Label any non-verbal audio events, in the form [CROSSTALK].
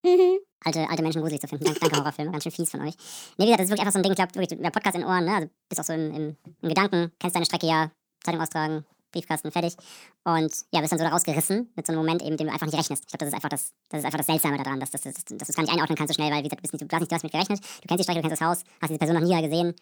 Mhm. Alte, alte Menschen gruselig zu finden. Danke, danke Horrorfilme. [LAUGHS] Ganz schön fies von euch. Nee, wie gesagt, das ist wirklich einfach so ein Ding, glaubt wirklich, ja, Podcast in den Ohren, ne? Also bist auch so im, im, im Gedanken, kennst deine Strecke ja, Zeitung austragen, Briefkasten, fertig. Und ja, wirst dann so da rausgerissen mit so einem Moment, eben, mit dem du einfach nicht rechnest. Ich glaube, das ist einfach das. Das ist einfach das Seltsame daran, dass, dass, dass, dass, dass du es gar nicht einordnen kannst so schnell, weil, wie gesagt, du, bist nicht, du, du, hast, nicht, du hast nicht mit gerechnet, du kennst die Strecke, du kennst das Haus, hast diese Person noch nie gesehen.